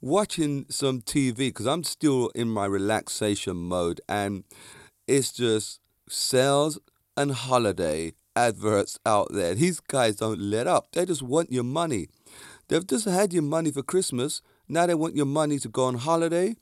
watching some TV because I'm still in my relaxation mode, and it's just sales and holiday adverts out there. These guys don't let up, they just want your money. They've just had your money for Christmas. Now they want your money to go on holiday